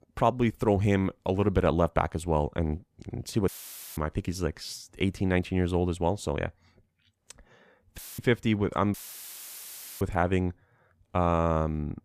probably throw him a little bit at left back as well and, and see what him. I think he's like 18, 19 years old as well. So yeah. 50 50, I'm with having. Um,